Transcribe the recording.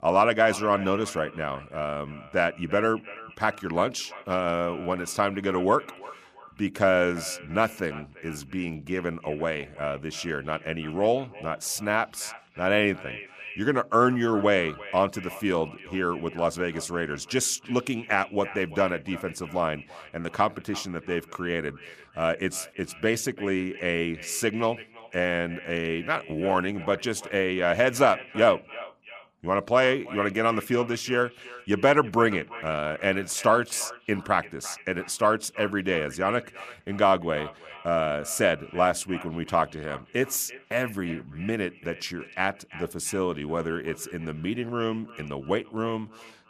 a lot of guys are on notice right now um, that you better pack your lunch uh, when it's time to go to work because nothing is being given away uh, this year. Not any roll, not snaps, not anything. You're going to earn your way onto the field here with Las Vegas Raiders just looking at what they've done at defensive line and the competition that they've created. Uh, it's, it's basically a signal and a not warning, but just a, a heads up. Yo. You want to play? You want to get on the field this year? You better bring it. Uh, and it starts in practice. And it starts every day. As Yannick Ngagwe uh, said last week when we talked to him, it's every minute that you're at the facility, whether it's in the meeting room, in the weight room,